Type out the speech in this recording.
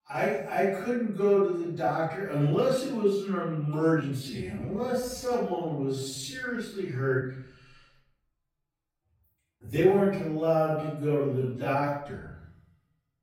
I, I couldn't go to the doctor unless it was an emergency, unless someone was seriously hurt. They weren't allowed to go to the doctor